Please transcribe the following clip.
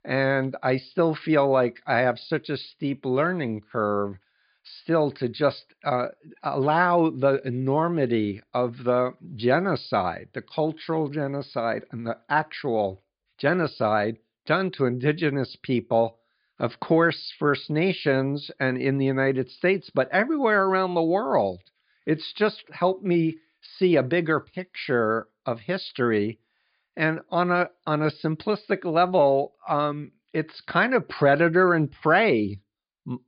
And I still feel like I have such a steep learning curve still to just uh, allow the enormity of the genocide, the cultural genocide, and the actual genocide done to indigenous people. Of course, First Nations, and in the United States, but everywhere around the world, it's just helped me see a bigger picture of history. And on a on a simplistic level, um, it's kind of predator and prey.